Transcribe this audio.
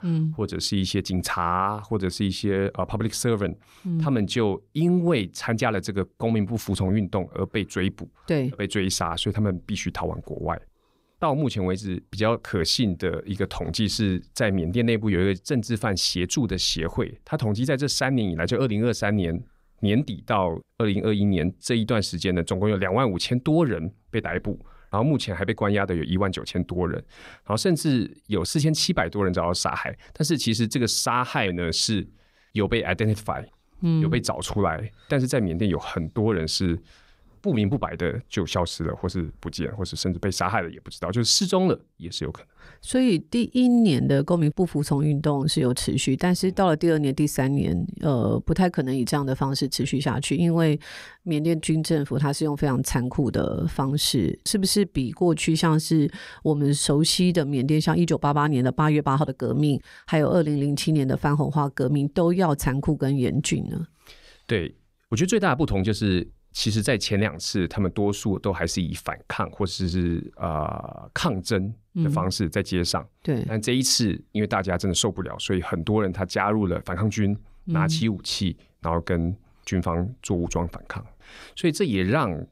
，或者是一些警察、啊，或者是一些呃、啊、public servant，、嗯、他们就因为参加了这个公民不服从运动而被追捕，对，而被追杀，所以他们必须逃往国外。到目前为止，比较可信的一个统计是在缅甸内部有一个政治犯协助的协会，他统计在这三年以来，就二零二三年。年底到二零二一年这一段时间呢，总共有两万五千多人被逮捕，然后目前还被关押的有一万九千多人，然后甚至有四千七百多人遭到杀害。但是其实这个杀害呢是有被 identify，有被找出来，嗯、但是在缅甸有很多人是。不明不白的就消失了，或是不见，或是甚至被杀害了也不知道，就是失踪了也是有可能。所以第一年的公民不服从运动是有持续，但是到了第二年、第三年，呃，不太可能以这样的方式持续下去，因为缅甸军政府它是用非常残酷的方式，是不是比过去像是我们熟悉的缅甸，像一九八八年的八月八号的革命，还有二零零七年的反恐化革命都要残酷跟严峻呢？对我觉得最大的不同就是。其实，在前两次，他们多数都还是以反抗或是啊、呃、抗争的方式在街上。嗯、但这一次，因为大家真的受不了，所以很多人他加入了反抗军，拿起武器，嗯、然后跟军方做武装反抗。所以这也让。